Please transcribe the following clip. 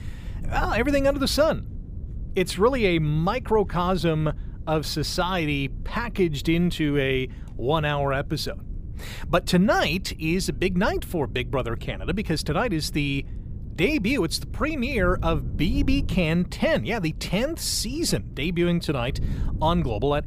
well, everything under the sun. It's really a microcosm of society packaged into a one hour episode. But tonight is a big night for Big Brother Canada because tonight is the debut. It's the premiere of BB Can 10. Yeah, the 10th season debuting tonight on Global at